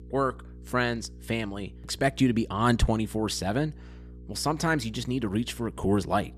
Work, friends, family, expect you to be on 24 7. Well, sometimes you just need to reach for a Coors Light